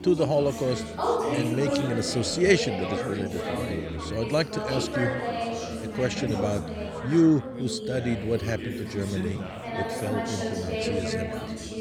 to the Holocaust and making an association that is related to the Holocaust. So I'd like to ask you a question about you, who studied what happened to Germany that fell into Nazism.